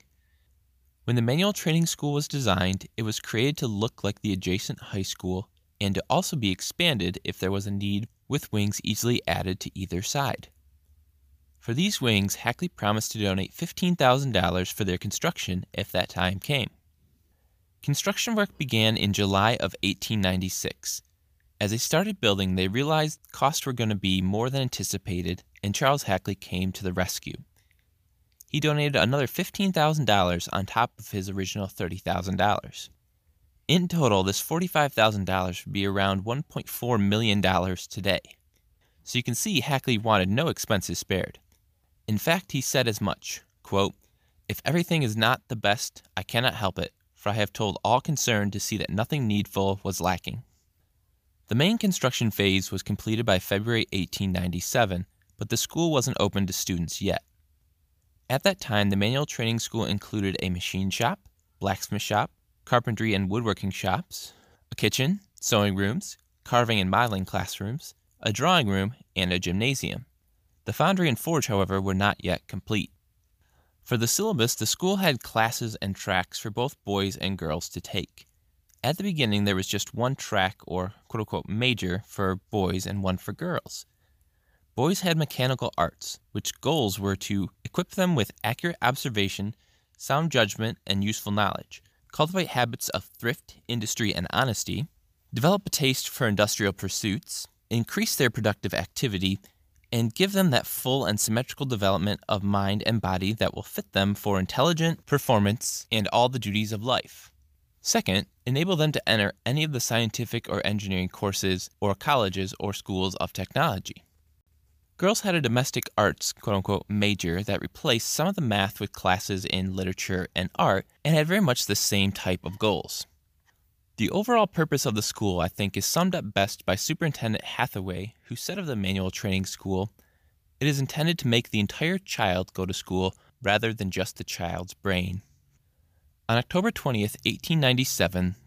When the Manual Training School was designed, it was created to look like the adjacent high school and to also be expanded if there was a need, with wings easily added to either side. For these wings, Hackley promised to donate fifteen thousand dollars for their construction if that time came. Construction work began in July of eighteen ninety six as they started building they realized costs were going to be more than anticipated and charles hackley came to the rescue he donated another $15000 on top of his original $30000 in total this $45000 would be around $1.4 million today. so you can see hackley wanted no expenses spared in fact he said as much quote if everything is not the best i cannot help it for i have told all concerned to see that nothing needful was lacking. The main construction phase was completed by February 1897, but the school wasn't open to students yet. At that time, the manual training school included a machine shop, blacksmith shop, carpentry and woodworking shops, a kitchen, sewing rooms, carving and modeling classrooms, a drawing room, and a gymnasium. The foundry and forge, however, were not yet complete. For the syllabus, the school had classes and tracks for both boys and girls to take. At the beginning, there was just one track or quote unquote major for boys and one for girls. Boys had mechanical arts, which goals were to equip them with accurate observation, sound judgment, and useful knowledge, cultivate habits of thrift, industry, and honesty, develop a taste for industrial pursuits, increase their productive activity, and give them that full and symmetrical development of mind and body that will fit them for intelligent performance and all the duties of life. Second, enable them to enter any of the scientific or engineering courses or colleges or schools of technology. Girls had a domestic arts, quote unquote, major that replaced some of the math with classes in literature and art, and had very much the same type of goals. The overall purpose of the school, I think, is summed up best by Superintendent Hathaway, who said of the Manual Training School: It is intended to make the entire child go to school rather than just the child's brain. On October twentieth, eighteen ninety seven,